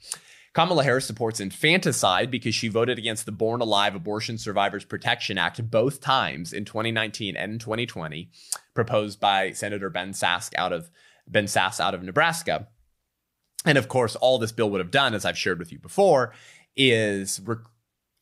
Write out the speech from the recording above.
Kamala Harris supports infanticide because she voted against the Born Alive Abortion Survivors Protection Act both times in 2019 and in 2020 proposed by Senator Ben Sass out of Ben Sass out of Nebraska. And of course, all this bill would have done as I've shared with you before is